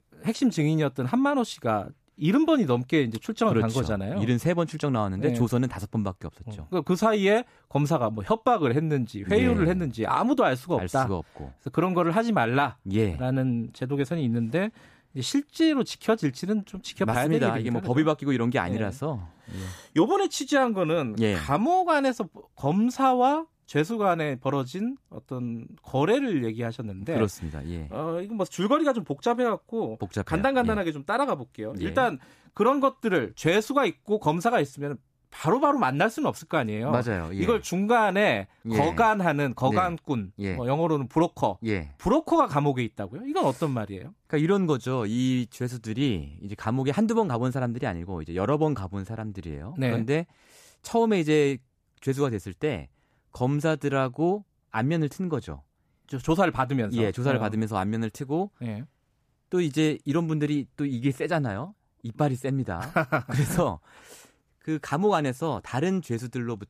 핵심 증인이었던 한만호 씨가 (70번이) 넘게 이제 출정을 한 그렇죠. 거잖아요 (73번) 출정 나왔는데 네. 조선은 (5번밖에) 없었죠 그러니까 그 사이에 검사가 뭐 협박을 했는지 회유를 예. 했는지 아무도 알 수가 없수 그래서 그런 거를 하지 말라라는 예. 제도 개선이 있는데 이제 실제로 지켜질지는 좀 지켜봐야 습니다 이게 뭐 그렇죠? 법이 바뀌고 이런 게 아니라서 요번에 예. 예. 취재한 거는 예. 감옥 안에서 검사와 죄수간에 벌어진 어떤 거래를 얘기하셨는데, 그렇습니다. 예. 어, 이건 뭐 줄거리가 좀 복잡해 갖고, 간단간단하게 예. 좀 따라가 볼게요. 예. 일단 그런 것들을 죄수가 있고 검사가 있으면 바로바로 바로 만날 수는 없을 거 아니에요. 맞아요. 예. 이걸 중간에 예. 거간하는 거간꾼, 네. 예. 어, 영어로는 브로커. 예. 브로커가 감옥에 있다고요. 이건 어떤 말이에요? 그러니까 이런 거죠. 이 죄수들이 이제 감옥에 한두번 가본 사람들이 아니고 이제 여러 번 가본 사람들이에요. 네. 그런데 처음에 이제 죄수가 됐을 때. 검사들하고 안면을 튼 거죠. 조사를 받으면서, 예, 조사를 그래요. 받으면서 안면을 트고, 예. 또 이제 이런 분들이 또 이게 쎄잖아요. 이빨이 셉니다 그래서 그 감옥 안에서 다른